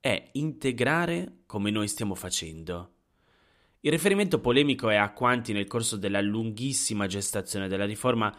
è integrare, come noi stiamo facendo. Il riferimento polemico è a quanti nel corso della lunghissima gestazione della riforma